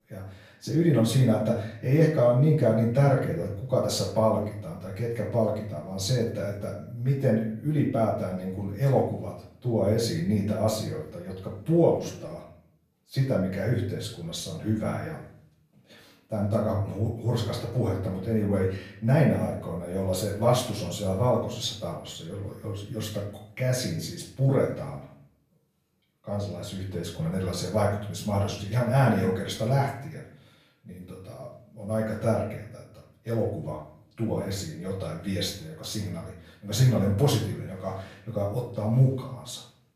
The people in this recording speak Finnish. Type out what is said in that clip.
ja se ydin on siinä, että ei ehkä ole niinkään niin tärkeää, että kuka tässä palkitaan tai ketkä palkitaan, vaan se, että, että miten ylipäätään niin kuin elokuvat tuo esiin niitä asioita, jotka puolustaa sitä, mikä yhteiskunnassa on hyvää. Ja tämä on aika hurskaista puhetta, mutta anyway, näinä aikoina, jolla se vastus on siellä valkoisessa talossa, josta käsin siis puretaan, kansalaisyhteiskunnan erilaisia vaikuttamismahdollisuuksia ihan äänioikeudesta lähtien, niin tota, on aika tärkeää, että elokuva tuo esiin jotain viestiä, joka signaali, jonka signaali on positiivinen, joka, joka, ottaa mukaansa.